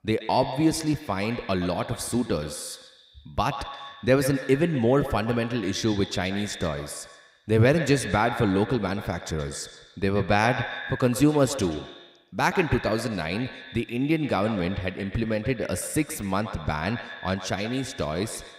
they obviously find a lot of suitors. But there was an even more fundamental issue with Chinese toys. They weren't just bad for local manufacturers, they were bad for consumers too. Back in 2009, the Indian government had implemented a six month ban on Chinese toys,